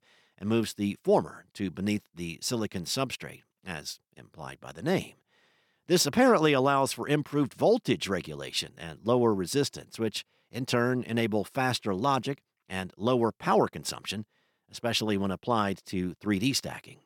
and moves the former to beneath the silicon substrate. As implied by the name, this apparently allows for improved voltage regulation and lower resistance, which in turn enable faster logic and lower power consumption, especially when applied to 3D stacking.